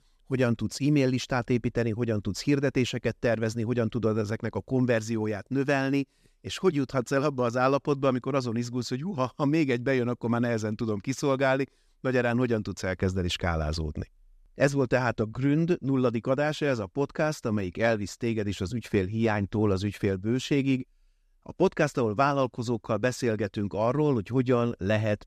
hogyan tudsz e-mail listát építeni, hogyan tudsz hirdetéseket tervezni, hogyan tudod ezeknek a konverzióját növelni, és hogy juthatsz el abba az állapotba, amikor azon izgulsz, hogy ha, ha még egy bejön, akkor már nehezen tudom kiszolgálni, magyarán hogyan tudsz elkezdeni skálázódni. Ez volt tehát a Gründ nulladik adása, ez a podcast, amelyik elvisz téged is az ügyfél hiánytól az ügyfél bőségig. A podcast, ahol vállalkozókkal beszélgetünk arról, hogy hogyan lehet